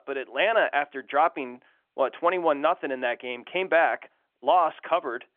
but Atlanta, after dropping, what, 21 0 in that game, came back, lost, covered